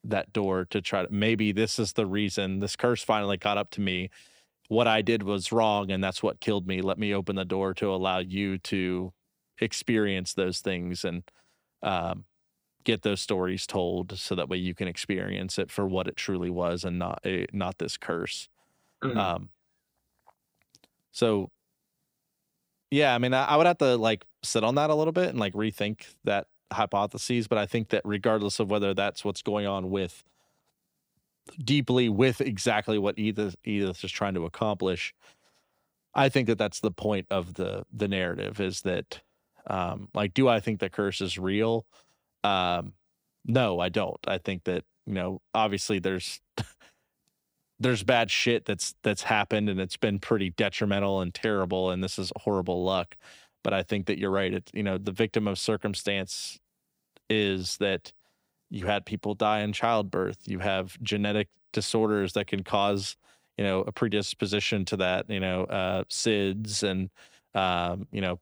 that door to try to maybe this is the reason this curse finally got up to me what i did was wrong and that's what killed me let me open the door to allow you to experience those things and um, get those stories told so that way you can experience it for what it truly was and not a not this curse mm-hmm. um so yeah, I mean, I, I would have to like sit on that a little bit and like rethink that hypothesis. But I think that regardless of whether that's what's going on with deeply with exactly what Edith Edith is trying to accomplish, I think that that's the point of the the narrative is that um like, do I think the curse is real? Um No, I don't. I think that you know, obviously, there's. There's bad shit that's that's happened and it's been pretty detrimental and terrible and this is horrible luck. But I think that you're right. It you know the victim of circumstance is that you had people die in childbirth. You have genetic disorders that can cause you know a predisposition to that. You know uh, SIDS and um, you know